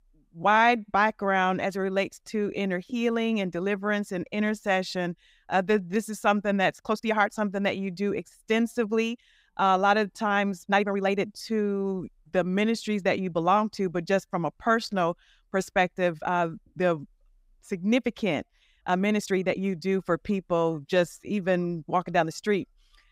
wide background as it relates to inner healing and deliverance and intercession, uh, th- this is something that's close to your heart, something that you do extensively. Uh, a lot of times, not even related to the ministries that you belong to, but just from a personal perspective, uh, the Significant uh, ministry that you do for people, just even walking down the street.